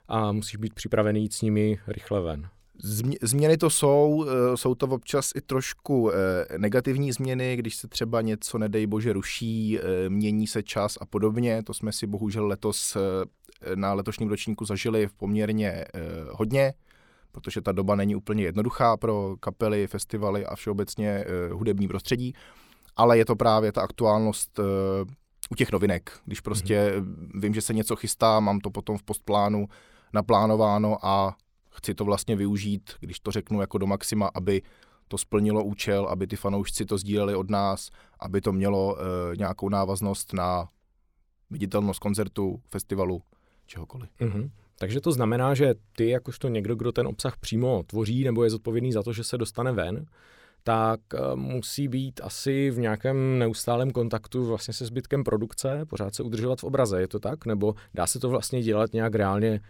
a musíš být připravený jít s nimi rychle ven. Změny to jsou, jsou to občas i trošku negativní změny, když se třeba něco, nedej bože, ruší, mění se čas a podobně. To jsme si bohužel letos na letošním ročníku zažili v poměrně hodně, protože ta doba není úplně jednoduchá pro kapely, festivaly a všeobecně hudební prostředí. Ale je to právě ta aktuálnost u těch novinek, když prostě vím, že se něco chystá, mám to potom v postplánu naplánováno a. Chci to vlastně využít, když to řeknu jako do maxima, aby to splnilo účel, aby ty fanoušci to sdíleli od nás, aby to mělo e, nějakou návaznost na viditelnost koncertu, festivalu, čehokoliv. Mm-hmm. Takže to znamená, že ty, jakožto někdo, kdo ten obsah přímo tvoří nebo je zodpovědný za to, že se dostane ven, tak e, musí být asi v nějakém neustálém kontaktu vlastně se zbytkem produkce, pořád se udržovat v obraze. Je to tak? Nebo dá se to vlastně dělat nějak reálně